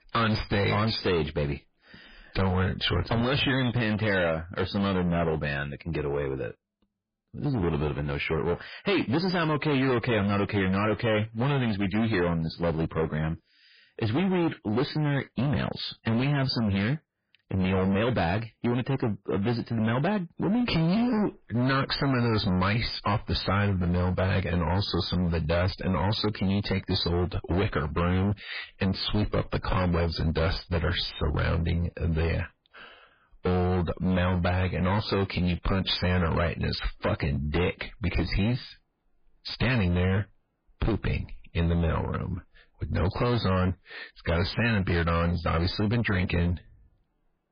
Oh, on stage. On stage, baby. Don't wear shorts. On Unless stage. you're in Pantera or some other metal band that can get away with it. This is a little bit of a no short rule. Hey, this is I'm okay. You're okay. I'm not okay. You're not okay. One of the things we do here on this lovely program is we read listener emails, and we have some here. In the old mailbag, you want to take a a visit to the mailbag with me? Can you knock some of those mice off the side of the mailbag and also some of the dust? And also, can you take this old wicker broom and sweep up the cobwebs and dust that are surrounding the old mailbag? And also, can you punch Santa right in his fucking dick because he's standing there pooping in the mailroom with no clothes on? He's got a Santa beard on, he's obviously been drinking.